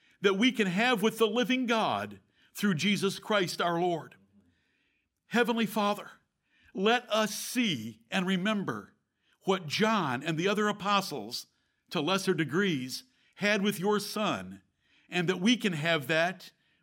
that we can have with the living God through Jesus Christ our Lord. Heavenly Father, let us see and remember what John and the other apostles, to lesser degrees, had with your Son. And that we can have that